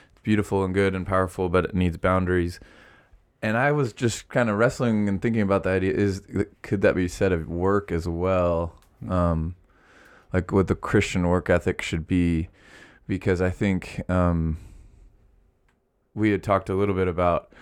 it's beautiful and good and powerful, but it needs boundaries. And I was just kind of wrestling and thinking about the idea: is could that be said of work as well? Mm-hmm. Um, like what the Christian work ethic should be, because I think um, we had talked a little bit about,